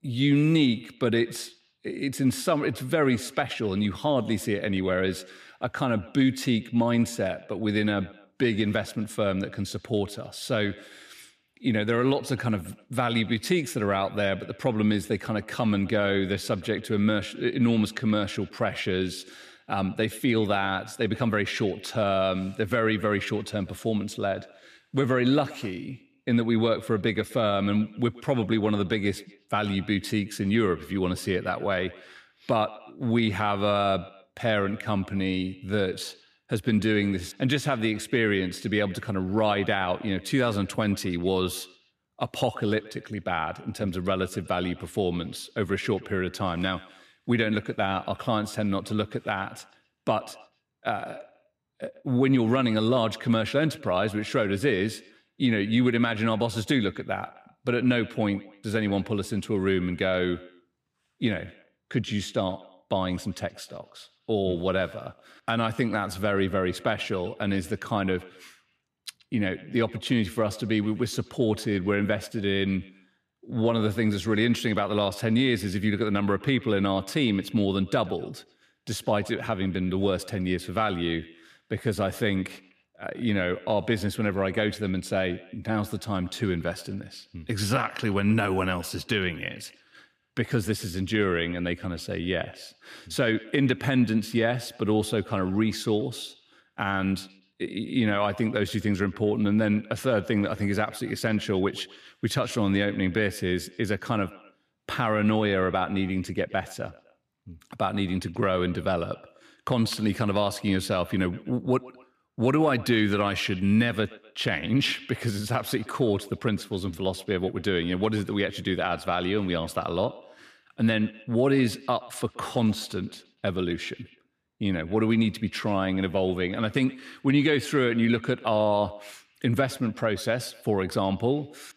unique, but it's it's in some. It's very special, and you hardly see it anywhere. Is a kind of boutique mindset, but within a big investment firm that can support us. So, you know, there are lots of kind of value boutiques that are out there, but the problem is they kind of come and go. They're subject to emer- enormous commercial pressures. Um, they feel that they become very short term. They're very, very short term performance led. We're very lucky. In that we work for a bigger firm and we're probably one of the biggest value boutiques in Europe, if you want to see it that way. But we have a parent company that has been doing this and just have the experience to be able to kind of ride out. You know, 2020 was apocalyptically bad in terms of relative value performance over a short period of time. Now, we don't look at that. Our clients tend not to look at that. But uh, when you're running a large commercial enterprise, which Schroeder's is, you know you would imagine our bosses do look at that but at no point does anyone pull us into a room and go you know could you start buying some tech stocks or whatever and i think that's very very special and is the kind of you know the opportunity for us to be we're supported we're invested in one of the things that's really interesting about the last 10 years is if you look at the number of people in our team it's more than doubled despite it having been the worst 10 years for value because i think you know our business whenever i go to them and say now's the time to invest in this mm. exactly when no one else is doing it because this is enduring and they kind of say yes mm. so independence yes but also kind of resource and you know i think those two things are important and then a third thing that i think is absolutely essential which we touched on in the opening bit is is a kind of paranoia about needing to get better mm. about needing to grow and develop constantly kind of asking yourself you know what what do i do that i should never change because it's absolutely core to the principles and philosophy of what we're doing you know what is it that we actually do that adds value and we ask that a lot and then what is up for constant evolution you know what do we need to be trying and evolving and i think when you go through it and you look at our investment process for example